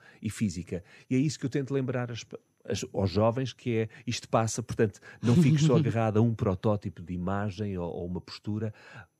e física. E é isso que eu tento lembrar as. Aos jovens, que é isto, passa, portanto, não fiques só agarrado a um protótipo de imagem ou, ou uma postura,